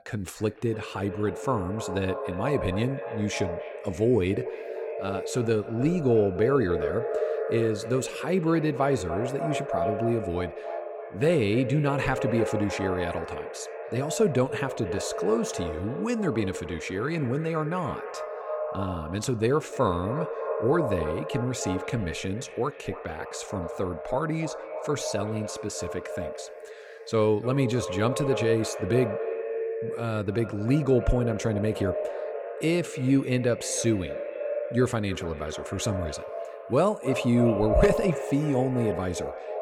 conflicted hybrid firms that, in my opinion, you should avoid. Uh, so the legal barrier there is those hybrid advisors that you should probably avoid. They do not have to be a fiduciary at all times. They also don't have to disclose to you when they're being a fiduciary and when they are not. Um, and so their firm or they can receive commissions or kickbacks from third parties for selling specific things. So let me just jump to the chase, the big, uh, the big legal point I'm trying to make here. if you end up suing your financial advisor for some reason. Well, if you were with a fee only advisor